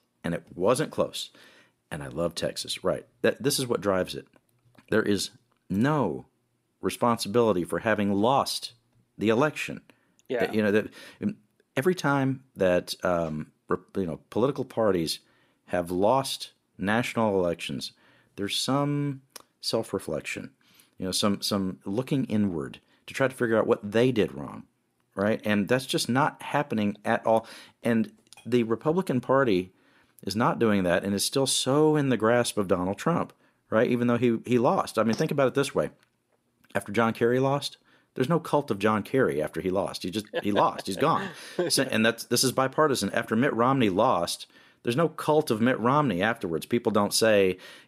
and it wasn't close. And I love Texas. Right. That this is what drives it." There is no responsibility for having lost the election. Yeah. You know, every time that um, you know, political parties have lost national elections, there's some self-reflection, you know some, some looking inward to try to figure out what they did wrong, right? And that's just not happening at all. And the Republican Party is not doing that and is still so in the grasp of Donald Trump. Right, even though he, he lost. I mean, think about it this way. After John Kerry lost, there's no cult of John Kerry after he lost. He just, he lost. He's gone. So, and that's, this is bipartisan. After Mitt Romney lost, there's no cult of Mitt Romney afterwards. People don't say,